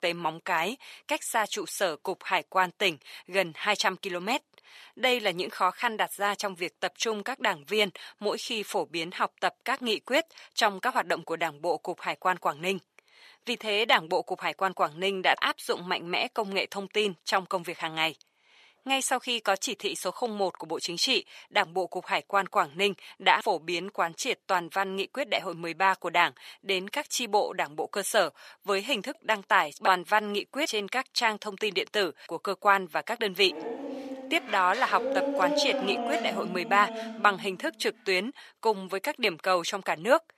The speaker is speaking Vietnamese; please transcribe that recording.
tế Móng Cái, cách xa trụ sở cục hải quan tỉnh gần 200 km. Đây là những khó khăn đặt ra trong việc tập trung các đảng viên mỗi khi phổ biến học tập các nghị quyết trong các hoạt động của đảng bộ cục hải quan Quảng Ninh. Vì thế, Đảng Bộ Cục Hải quan Quảng Ninh đã áp dụng mạnh mẽ công nghệ thông tin trong công việc hàng ngày. Ngay sau khi có chỉ thị số 01 của Bộ Chính trị, Đảng bộ Cục Hải quan Quảng Ninh đã phổ biến quán triệt toàn văn nghị quyết Đại hội 13 của Đảng đến các chi bộ Đảng bộ cơ sở với hình thức đăng tải toàn văn nghị quyết trên các trang thông tin điện tử của cơ quan và các đơn vị. Tiếp đó là học tập quán triệt nghị quyết Đại hội 13 bằng hình thức trực tuyến cùng với các điểm cầu trong cả nước